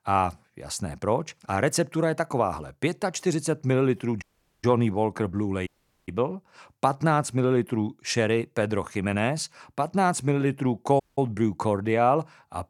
a jasné proč. A receptura je takováhle. 45 ml Johnny Walker Blue Label, 15 ml Sherry Pedro Jiménez, 15 ml Cold Brew Cordial a